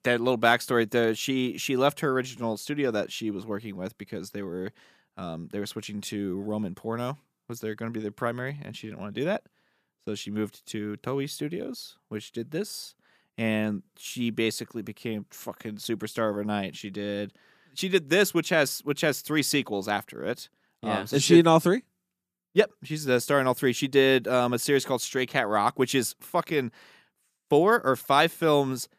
That little backstory. that she she left her original studio that she was working with because they were um, they were switching to Roman porno was there going to be the primary and she didn't want to do that so she moved to Toei Studios which did this and she basically became fucking superstar overnight she did she did this which has which has 3 sequels after it yeah. um, so is she, she did, in all three yep she's the star in all three she did um, a series called Stray Cat Rock which is fucking four or five films